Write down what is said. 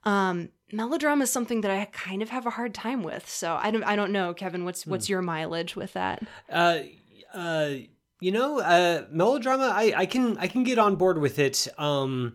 Um, melodrama is something that I kind of have a hard time with, so I don't. I don't know, Kevin. What's hmm. what's your mileage with that? Uh, uh, you know, uh, melodrama. I, I can I can get on board with it. Um,